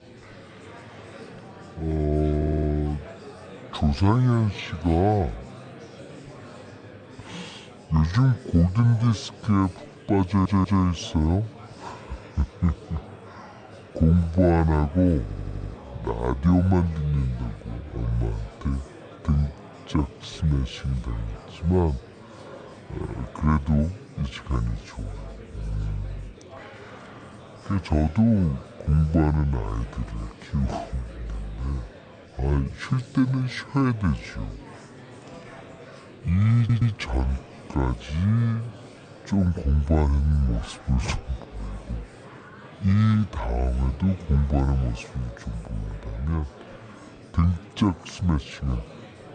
조상현 씨가 요즘 골든디스크에 푹 빠져 있어요. 공부 안 하고 라디오만 듣는다고 엄마한테 등짝 스매싱 당했지만 어, 그래도 이 시간이 좋아요. 음, 그러니까 저도 공부하는 아이들을 키우고 있는데 아이 쉴 때는 쉬어야 되죠. 이전까지 좀 공부하는 모습을 좀 보이고, 이 다음에도 공부하는 모습을 좀 보인다면, 등짝 스매싱은